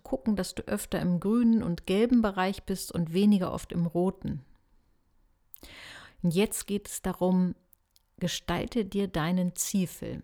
gucken, dass du öfter im Grünen und Gelben Bereich bist und weniger oft im Roten. Und jetzt geht es darum, gestalte dir deinen Zielfilm.